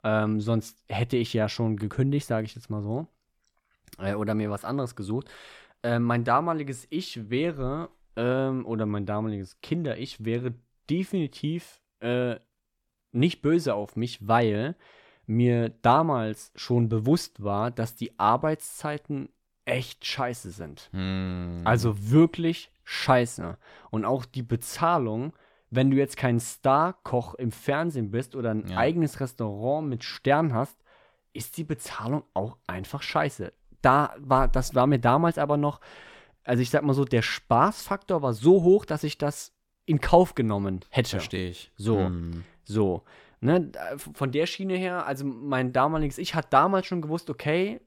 sonst hätte ich ja schon gekündigt sage ich jetzt mal so oder mir was anderes gesucht. Äh, mein damaliges Ich wäre ähm, oder mein damaliges Kinder-Ich wäre definitiv äh, nicht böse auf mich, weil mir damals schon bewusst war, dass die Arbeitszeiten echt scheiße sind. Hm. Also wirklich scheiße. Und auch die Bezahlung, wenn du jetzt kein Star-Koch im Fernsehen bist oder ein ja. eigenes Restaurant mit Stern hast, ist die Bezahlung auch einfach scheiße. Da war, das war mir damals aber noch, also ich sag mal so, der Spaßfaktor war so hoch, dass ich das in Kauf genommen hätte. Verstehe ich. So. Mm. So. Ne, von der Schiene her, also mein damaliges Ich hat damals schon gewusst, okay,